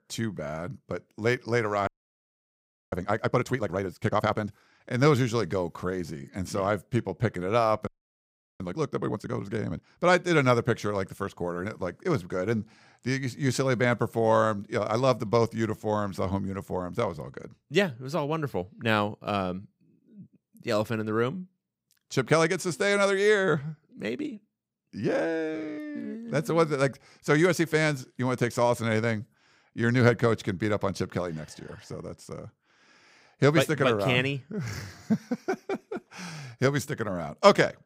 too bad, but late, late arriving. I, I put a tweet like right as kickoff happened. And those usually go crazy, and so I have people picking it up and like, look, nobody wants to go to this game. And but I did another picture like the first quarter, and it like it was good. And the UCLA band performed. You know, I love the both uniforms, the home uniforms. That was all good. Yeah, it was all wonderful. Now, um, the elephant in the room, Chip Kelly gets to stay another year. Maybe. Yay! Yeah. That's the one. That, like, so USC fans, you want to take solace in anything? Your new head coach can beat up on Chip Kelly next year. So that's. uh He'll be but, sticking but around. Can he? He'll be sticking around. Okay,